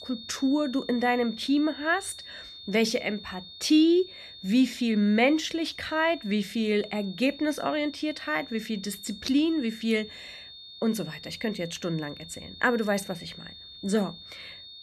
du in deinem Team hast, welche Empathie, wie viel Menschlichkeit, wie viel Ergebnisorientiertheit, wie viel Disziplin, wie viel und so weiter. Ich könnte jetzt stundenlang erzählen, aber du weißt, was ich meine. So,